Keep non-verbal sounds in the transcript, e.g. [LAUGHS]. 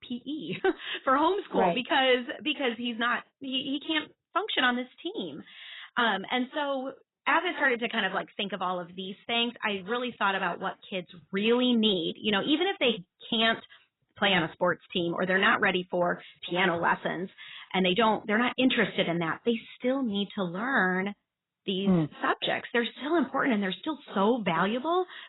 P E [LAUGHS] for homeschool right. because because he's not he he can't function on this team. Um, and so as I started to kind of like think of all of these things, I really thought about what kids really need, you know, even if they can't Play on a sports team, or they're not ready for piano lessons, and they don't, they're not interested in that. They still need to learn these mm. subjects. They're still important and they're still so valuable